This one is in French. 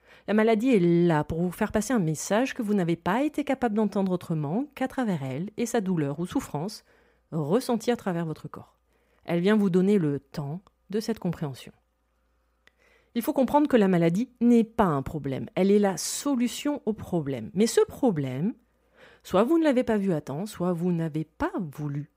La maladie est là pour vous faire passer un message que vous n'avez pas été capable d'entendre autrement qu'à travers elle et sa douleur ou souffrance ressentie à travers votre corps. Elle vient vous donner le temps de cette compréhension. Il faut comprendre que la maladie n'est pas un problème, elle est la solution au problème. Mais ce problème, soit vous ne l'avez pas vu à temps, soit vous n'avez pas voulu